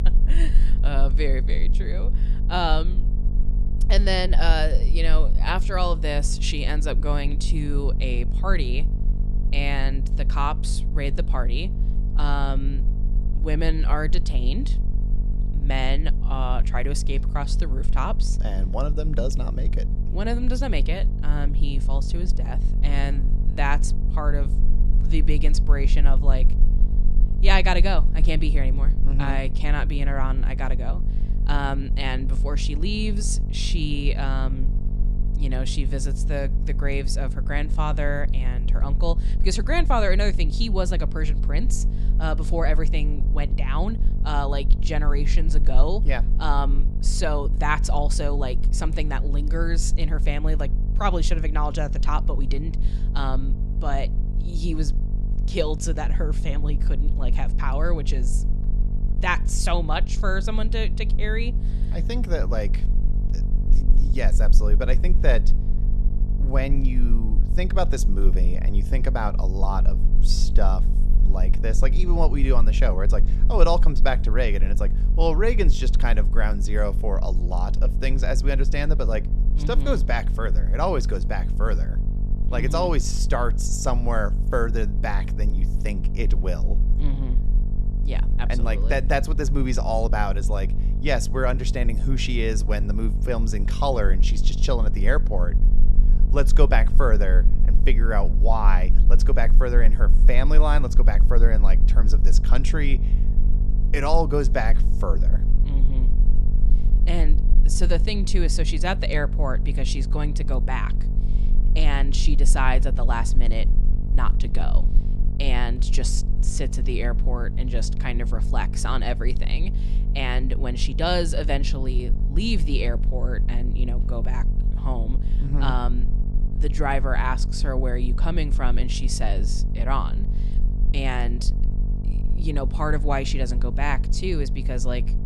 Uh, very, very true. Um, and then uh, you know, after all of this, she ends up going to a party and the cops raid the party. Um, Women are detained. Men uh, try to escape across the rooftops, and one of them does not make it. One of them does not make it. Um, he falls to his death, and that's part of the big inspiration of like, yeah, I gotta go. I can't be here anymore. Mm-hmm. I cannot be in Iran. I gotta go. Um, and before she leaves, she um. You know, she visits the the graves of her grandfather and her uncle because her grandfather. Another thing, he was like a Persian prince uh, before everything went down, uh, like generations ago. Yeah. Um. So that's also like something that lingers in her family. Like, probably should have acknowledged that at the top, but we didn't. Um. But he was killed so that her family couldn't like have power, which is That's so much for someone to to carry. I think that like. Yes, absolutely, but I think that when you think about this movie and you think about a lot of stuff like this, like even what we do on the show where it's like, oh, it all comes back to Reagan and it's like, well, Reagan's just kind of ground zero for a lot of things as we understand that, but like mm-hmm. stuff goes back further, it always goes back further like mm-hmm. it's always starts somewhere further back than you think it will mm-hmm. Yeah, absolutely. And like that—that's what this movie's all about. Is like, yes, we're understanding who she is when the movie films in color and she's just chilling at the airport. Let's go back further and figure out why. Let's go back further in her family line. Let's go back further in like terms of this country. It all goes back further. Mm-hmm. And so the thing too is, so she's at the airport because she's going to go back, and she decides at the last minute not to go, and just sits at the airport and just kind of reflects on everything. And when she does eventually leave the airport and, you know, go back home, mm-hmm. um, the driver asks her, Where are you coming from? And she says, Iran. And you know, part of why she doesn't go back too is because like,